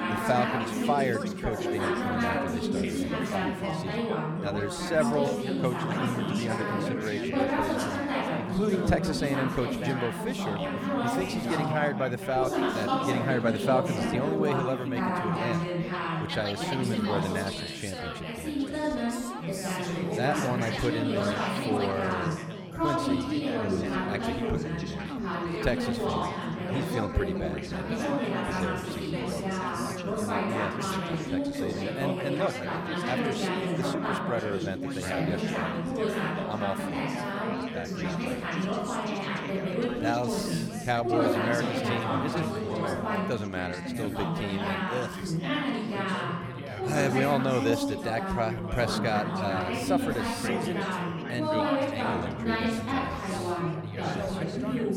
the Falcons fired Coach Dan Quinn after they started 0-5 for the season. Now there's several coaches rumored to be under consideration to replace Quinn, including Texas A&M coach Jimbo Fisher. Who thinks he's getting hired by the Fal- that getting hired by the Falcons is the only way he'll ever make it to Atlanta, which I assume is where the national championship game is being played. That one I put in there for Quincy, who is actually he put it in there, who's a Texas fan, and he's feeling pretty bad now because their season is over as well. So he, he has to rip on Texas AM. And and look, after seeing the super spreader event that they had yesterday, I'm all for it. We'll get back to that later. Dallas Cowboys, America's team, is it? It Doesn't matter. It's still a big team, and ugh. we all know this: that Dak Prescott uh, suffered a season-ending ankle injury against the Giants yesterday.